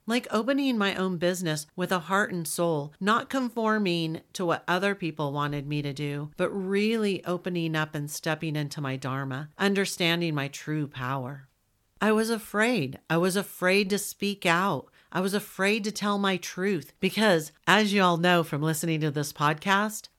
Like opening my own business with a heart and soul, not conforming to what other people wanted me to do, but really opening up and stepping into my Dharma, understanding my true power. I was afraid. I was afraid to speak out. I was afraid to tell my truth because, as you all know from listening to this podcast,